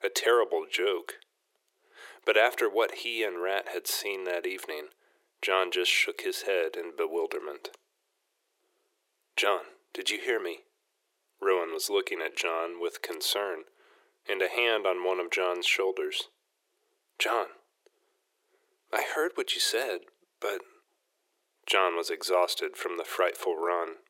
a terrible joke. But after what he and Rat had seen that evening, john just shook his head in bewilderment. "John, did you hear me?" Rowan was looking at John with concern and a hand on one of John's shoulders. John, I heard what you said, but. John was exhausted from the frightful run